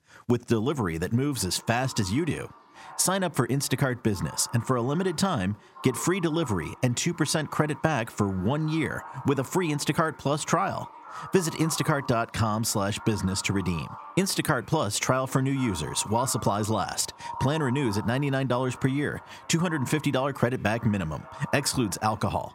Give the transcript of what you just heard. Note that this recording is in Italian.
with delivery that moves as fast as you do. Sign up for Instacart Business and for a limited time, get free delivery and two percent credit back for one year with a free Instacart Plus trial. Visit instacart.com/business to redeem. Instacart Plus trial for new users while supplies last. Plan renews at $99 per year, $250 credit back minimum. Excludes alcohol.